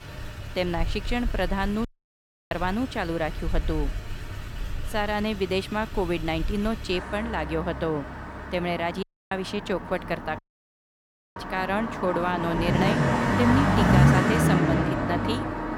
તેમના શિક્ષણ પ્રધાનનું કરવાનું ચાલુ રાખ્યું હતું સારાને વિદેશમાં કોવિડ નાઇન્ટીનનો ચેપ પણ લાગ્યો હતો તેમણે રાજીનામા વિશે ચોખવટ કરતાં રાજકારણ છોડવાનો નિર્ણય તેમની ટીકા સાથે સંબંધિત નથી